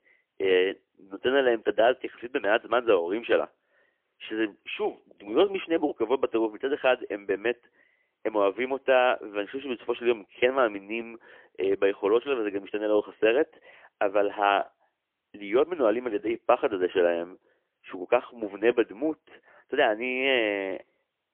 נותן עליהם את הדעת יחסית במעט זמן זה ההורים שלה. שזה שוב דמויות משנה מורכבות בטירוף מצד אחד הם באמת הם אוהבים אותה ואני חושב שבסופו של יום כן מאמינים אה, ביכולות שלה וזה גם משתנה לאורך הסרט אבל ה... להיות מנוהלים על ידי פחד הזה שלהם שהוא כל כך מובנה בדמות אתה יודע אני אה,